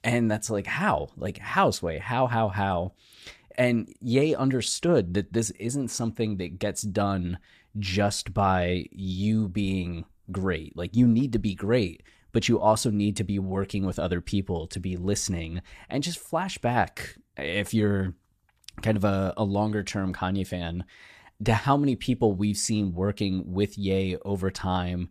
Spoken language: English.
And that's like, how? Like, how, Sway? How, how, how. And Ye understood that this isn't something that gets done just by you being great. Like, you need to be great, but you also need to be working with other people, to be listening, and just flash back if you're Kind of a a longer term Kanye fan, to how many people we've seen working with Ye over time